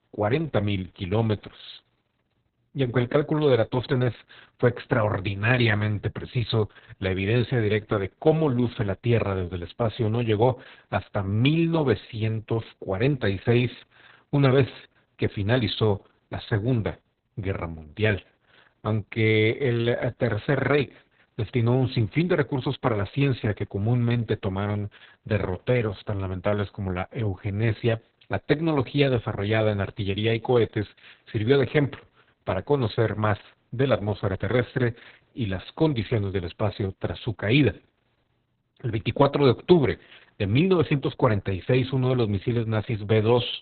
40.000 kilómetros. Y aunque el cálculo de Eratóstenes fue extraordinariamente preciso, la evidencia directa de cómo luce la Tierra desde el espacio no llegó hasta 1946, una vez que finalizó la Segunda Guerra Mundial. Aunque el Tercer Reich destinó un sinfín de recursos para la ciencia que comúnmente tomaron derroteros tan lamentables como la eugenesia, la tecnología desarrollada en artillería y cohetes sirvió de ejemplo. Para conocer más de la atmósfera terrestre y las condiciones del espacio tras su caída. El 24 de octubre de 1946, uno de los misiles nazis B-2,